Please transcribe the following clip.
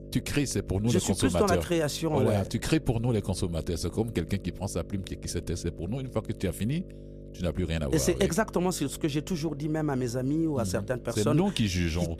Tu crées, c'est pour nous je les suis consommateurs. Plus dans la création. Voilà. Ouais. Tu crées pour nous les consommateurs. C'est comme quelqu'un qui prend sa plume, qui, qui s'intéresse. C'est pour nous. Une fois que tu as fini, tu n'as plus rien à Et voir. Et c'est avec. exactement ce que j'ai toujours dit, même à mes amis ou à mmh. certaines personnes. C'est nous qui jugeons.